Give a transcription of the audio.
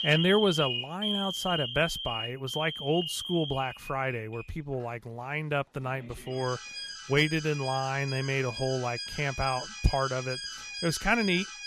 And there was a line outside of Best Buy. It was like old school Black Friday where people like lined up the night before waited in line, they made a whole, like, camp out part of it. It was kind of neat,